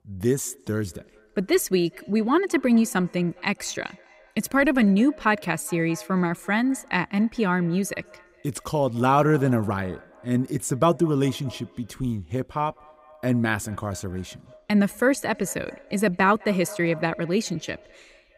this thursday but this week we wanted to bring you something extra It's part of a new podcast series from our friends at NPR Music. It's called Louder Than a Riot, and it's about the relationship between hip hop and mass incarceration. And the first episode is about the history of that relationship